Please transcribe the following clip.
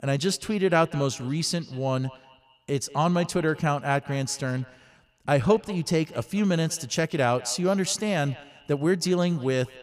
and I just tweeted out the most recent one. It's on my Twitter account at Grand Stern. I hope that you take a few minutes to check it out, so you understand that we're dealing with